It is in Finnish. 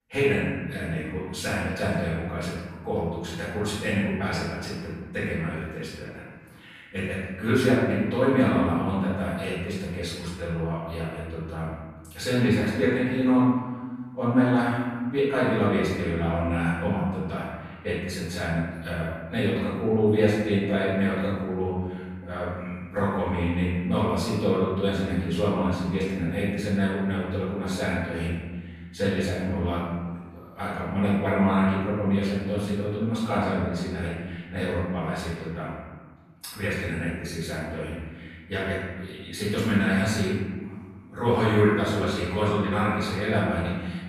heidän niin kuin, sääntöjen mukaiset koulutukset ja kurssit ennen kuin pääsevät sitten tekemään yhteistyötä. Että et, kyllä siellä niin kuin, toimialalla on tätä eettistä keskustelua ja, ja tota, sen lisäksi tietenkin on, on meillä, kaikilla viestiöillä on nämä omat tota, eettiset säännöt. Ne, jotka kuuluu viestiin tai ne, jotka kuuluu äh, prokomiin, niin me ollaan sitouduttu ensinnäkin suomalaisiin viestinnän eettisen neuvottelukunnan sääntöihin sen lisäksi me ollaan aika monet, varmaan ainakin Procom-jäsenet, on sitoutunut myös kansainvälisiin näihin eurooppalaisiin tota, viestinnän sääntöihin. Ja, ja sitten jos mennään ihan siihen ruohonjuuritasolla, siihen konsultin arkiseen elämään, niin